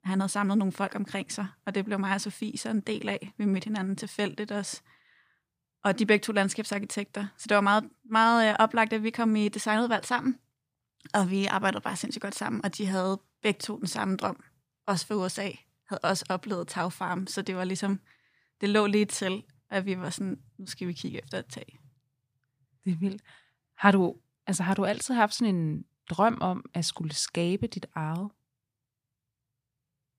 han havde samlet nogle folk omkring sig, og det blev mig og Sofie så en del af. Vi mødte hinanden til også. Og de begge to landskabsarkitekter. Så det var meget, meget øh, oplagt, at vi kom i designudvalg sammen. Og vi arbejdede bare sindssygt godt sammen. Og de havde begge to den samme drøm. Også for USA. Havde også oplevet tagfarm. Så det var ligesom... Det lå lige til, at vi var sådan... Nu skal vi kigge efter et tag. Det er vildt. Har du, altså, har du altid haft sådan en, drøm om at skulle skabe dit eget?